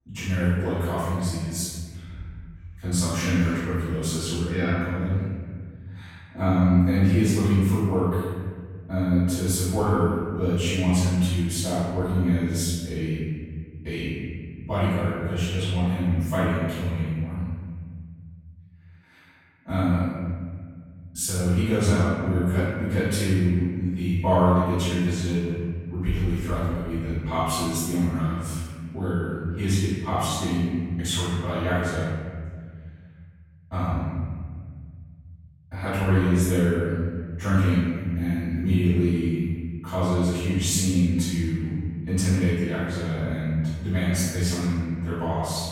generic blood coughing disease consumption or tuberculosis or whatever yeah. you want to call it um and he is looking for work uh, to support her but she wants him to stop working as a a bodyguard because she doesn't want him fighting and killing anymore uh, so he goes out. We're cut, we cut to the bar that gets revisited repeatedly throughout the movie that Pops is the owner of, where he is get, Pops is getting extorted by Yakuza. Um, Hattori is there drinking and immediately causes a huge scene to intimidate the Yakuza and demands that they summon their boss